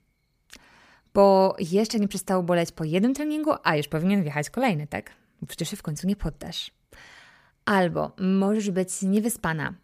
Bo jeszcze nie przestało boleć po jednym treningu, a już powinien wjechać kolejny, tak? Przecież się w końcu nie poddasz. Albo możesz być niewyspana,